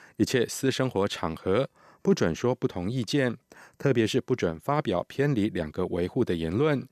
一切私生活场合不准说不同意见，特别是不准发表偏离两个维护的言论